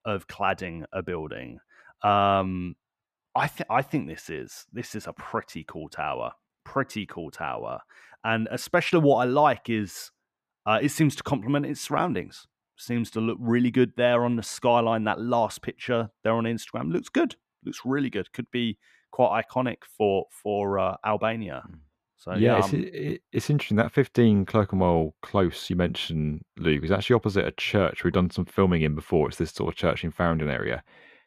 of cladding a building. Um, I think I think this is this is a pretty cool tower, pretty cool tower. And especially what I like is uh, it seems to complement its surroundings. Seems to look really good there on the skyline. That last picture there on Instagram looks good. Looks really good. Could be quite iconic for for uh, Albania. Mm. So, yeah, yeah it's, um, it, it's interesting. That fifteen Clerkenwell close you mentioned, Luke, is actually opposite a church we've done some filming in before. It's this sort of church in Farringdon area.